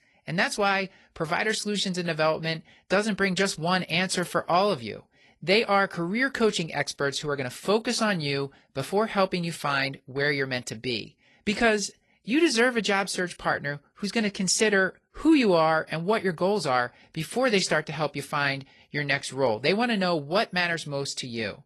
And that's why provider solutions and development doesn't bring just one answer for all of you they are career coaching experts who are going to focus on you before helping you find where you're meant to be because you deserve a job search partner who's going to consider who you are and what your goals are before they start to help you find your next role they want to know what matters most to you